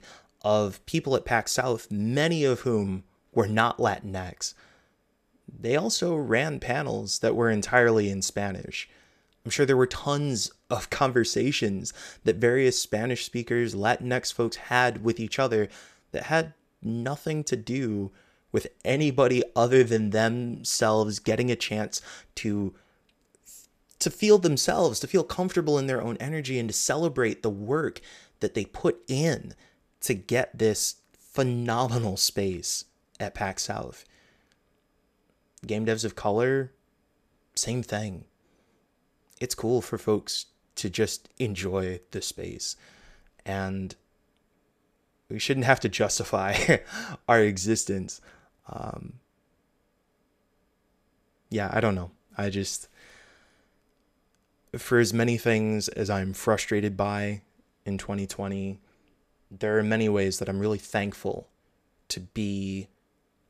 of people at PAX South, many of whom were not Latinx. They also ran panels that were entirely in Spanish. I'm sure there were tons of conversations that various Spanish speakers, Latinx folks had with each other that had nothing to do with anybody other than themselves getting a chance to, to feel themselves, to feel comfortable in their own energy and to celebrate the work that they put in to get this phenomenal space at Pack South. Game devs of color, same thing. It's cool for folks to just enjoy the space. And we shouldn't have to justify our existence. Um, yeah, I don't know. I just, for as many things as I'm frustrated by in 2020, there are many ways that I'm really thankful to be